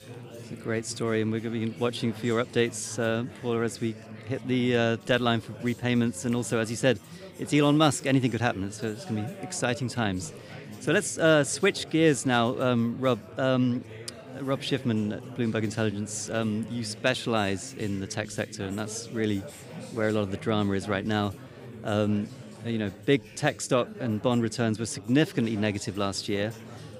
a great story, and we're going to be watching for your updates, uh, Paula, as we hit the uh, deadline for repayments. And also, as you said, it's Elon Musk. Anything could happen, so it's going to be exciting times. So let's uh, switch gears now, um, Rob. Um, Rob Schiffman at Bloomberg Intelligence. Um, you specialize in the tech sector, and that's really where a lot of the drama is right now. Um, you know, big tech stock and bond returns were significantly negative last year,